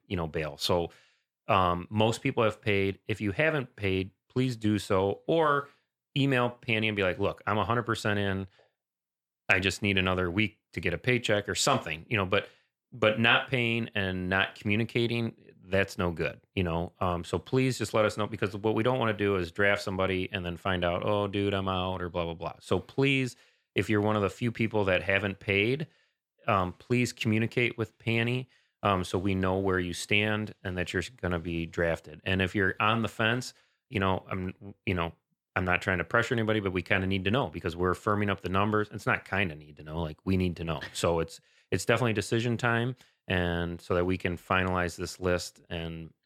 you know bail. So um, most people have paid. If you haven't paid, please do so or email Panny and be like, "Look, I'm hundred percent in. I just need another week." to get a paycheck or something, you know, but, but not paying and not communicating, that's no good, you know? Um, so please just let us know, because what we don't want to do is draft somebody and then find out, oh, dude, I'm out or blah, blah, blah. So please, if you're one of the few people that haven't paid, um, please communicate with Panny um, so we know where you stand and that you're going to be drafted. And if you're on the fence, you know, I'm, you know, I'm not trying to pressure anybody, but we kind of need to know because we're firming up the numbers. It's not kind of need to know; like we need to know. So it's it's definitely decision time, and so that we can finalize this list and